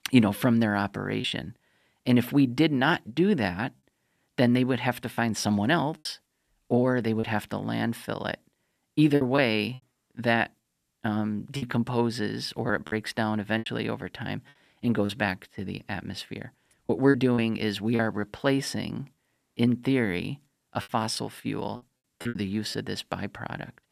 you know, from their operation. And if we did not do that, then they would have to find someone else or they would have to landfill it. Either way, that um, decomposes or it breaks down eventually over time and goes back to the atmosphere. What we're doing is we are replacing, in theory, a fossil fuel through the use of this byproduct.